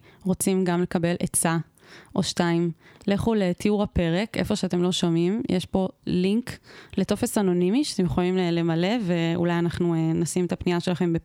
רוצים גם לקבל עצה או שתיים, לכו לתיאור הפרק, איפה שאתם לא שומעים, יש פה לינק. לטופס אנונימי, שאתם יכולים למלא, ואולי אנחנו נשים את הפנייה שלכם